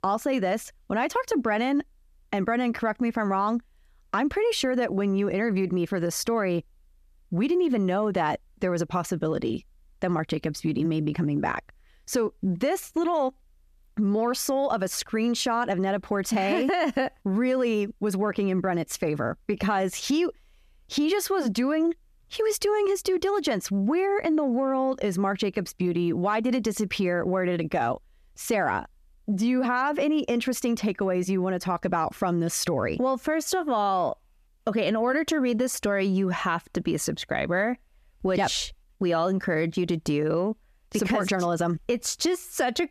say this. When I talked to Brennan, and Brennan, correct me if I'm wrong, I'm pretty sure that when you interviewed me for this story, we didn't even know that there was a possibility that Mark Jacobs Beauty may be coming back. So this little morsel of a screenshot of Netta Porte really was working in Brennett's favor because he he just was doing he was doing his due diligence where in the world is Mark Jacob's beauty why did it disappear where did it go Sarah do you have any interesting takeaways you want to talk about from this story well first of all okay in order to read this story you have to be a subscriber which yep. we all encourage you to do Support journalism. It's just such a